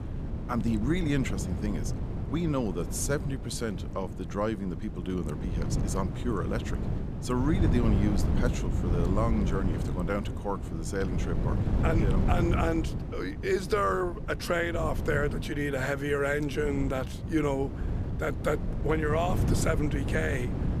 and the really interesting thing is we know that 70% of the driving that people do in their phevs is on pure electric so really, they only use the petrol for the long journey if they're going down to Cork for the sailing trip, or and, you know. And and is there a trade-off there that you need a heavier engine that you know that that when you're off the seventy k